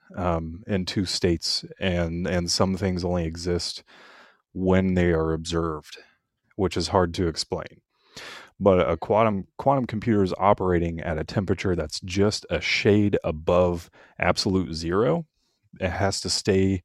Um, in two states and and some things only exist when they are observed, which is hard to explain but a quantum quantum computer is operating at a temperature that's just a shade above absolute zero it has to stay